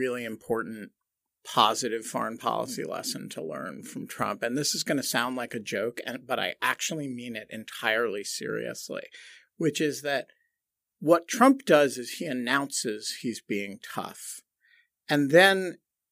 important positive foreign policy lesson to learn from Trump. And this is going to sound like a joke, but I actually mean it entirely seriously, which is that what Trump does is he announces he's being tough. And then,